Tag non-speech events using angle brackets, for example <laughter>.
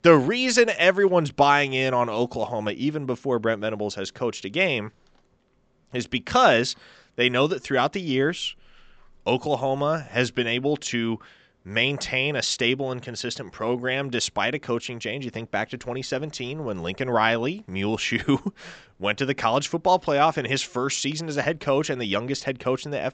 the reason everyone's buying in on Oklahoma even before Brent Venables has coached a game is because they know that throughout the years Oklahoma has been able to. Maintain a stable and consistent program despite a coaching change. You think back to 2017 when Lincoln Riley, Mule Shoe, <laughs> went to the college football playoff in his first season as a head coach and the youngest head coach in the